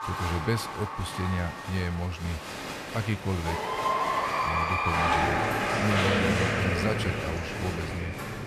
pretože bez odpustenia nie je možný akýkoľvek duchovný život. Nie je možné ani, ani začať a už vôbec nie